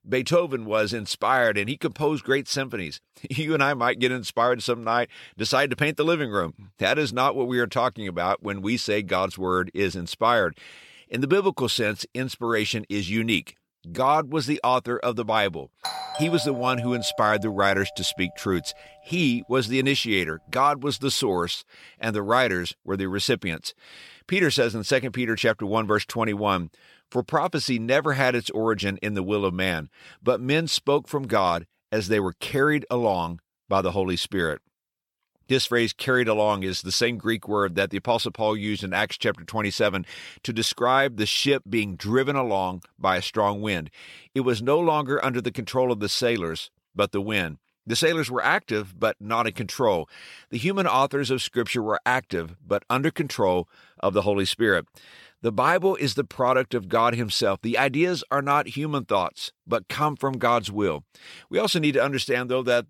Beethoven was inspired and he composed great symphonies. You and I might get inspired some night, decide to paint the living room. That is not what we are talking about when we say God's word is inspired. In the biblical sense, inspiration is unique. God was the author of the Bible he was the one who inspired the writers to speak truths he was the initiator god was the source and the writers were the recipients peter says in second peter chapter one verse twenty one for prophecy never had its origin in the will of man but men spoke from god as they were carried along by the holy spirit this phrase, carried along, is the same Greek word that the Apostle Paul used in Acts chapter 27 to describe the ship being driven along by a strong wind. It was no longer under the control of the sailors, but the wind. The sailors were active, but not in control. The human authors of Scripture were active, but under control of the Holy Spirit. The Bible is the product of God Himself. The ideas are not human thoughts, but come from God's will. We also need to understand, though, that